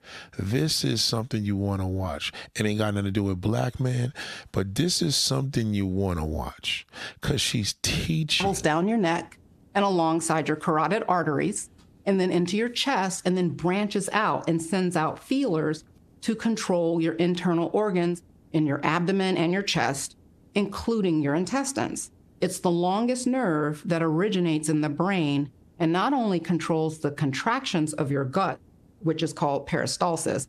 this is something you want to watch it ain't got nothing to do with black man but this is something you want to watch because she's teaching. down your neck and alongside your carotid arteries and then into your chest and then branches out and sends out feelers to control your internal organs in your abdomen and your chest including your intestines it's the longest nerve that originates in the brain and not only controls the contractions of your gut which is called peristalsis